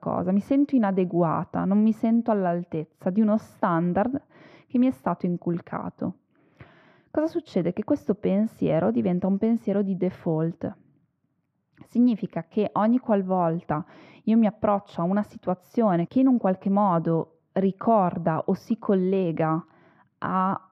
cosa. Mi sento inadeguata, non mi sento all'altezza di uno standard che mi è stato inculcato. Cosa succede? Che questo pensiero diventa un pensiero di default. Significa che ogni qualvolta io mi approccio a una situazione che in un qualche modo ricorda o si collega a